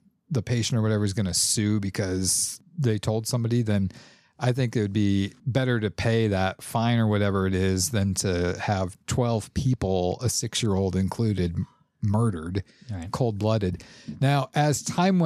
the patient or whatever is gonna sue because they told somebody, then. I think it would be better to pay that fine or whatever it is than to have 12 people, a six year old included, murdered right. cold blooded. Now, as time